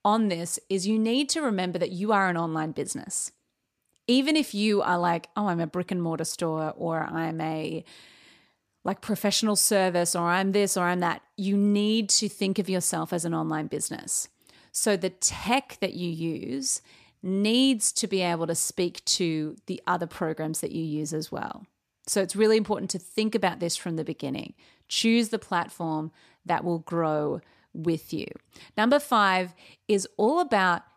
on this is you need to remember that you are an online business. Even if you are like, "Oh, I'm a brick and mortar store or I am a like professional service or I'm this or I'm that, you need to think of yourself as an online business. So the tech that you use Needs to be able to speak to the other programs that you use as well. So it's really important to think about this from the beginning. Choose the platform that will grow with you. Number five is all about